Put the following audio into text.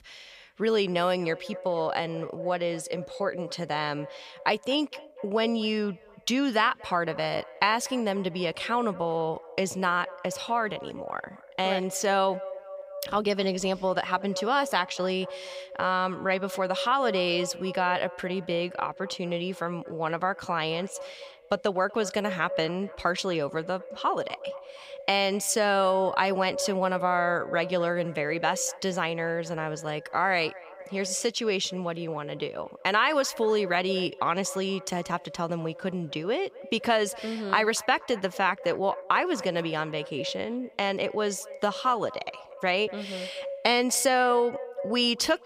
Really knowing your people and what is important to them. I think when you do that part of it, asking them to be accountable is not as hard anymore. Right. And so I'll give an example that happened to us actually. Um, right before the holidays, we got a pretty big opportunity from one of our clients. But the work was going to happen partially over the holiday, and so I went to one of our regular and very best designers, and I was like, "All right, here's the situation. What do you want to do?" And I was fully ready, honestly, to have to tell them we couldn't do it because mm-hmm. I respected the fact that well, I was going to be on vacation, and it was the holiday, right? Mm-hmm. And so. We took